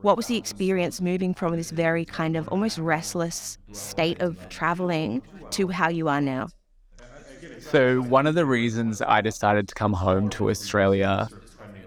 what was the experience moving from this very kind of almost restless state of traveling to how you are now? So one of the reasons I decided to come home to Australia